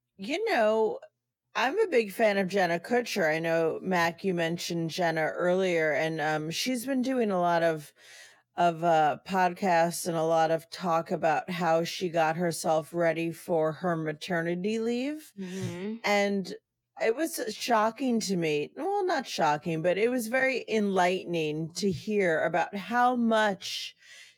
you know, I'm a big fan of Jenna Kutcher. I know, Mac, you mentioned Jenna earlier, and um, she's been doing a lot of, of uh, podcasts and a lot of talk about how she got herself ready for her maternity leave. Mm-hmm. And it was shocking to me, well, not shocking, but it was very enlightening to hear about how much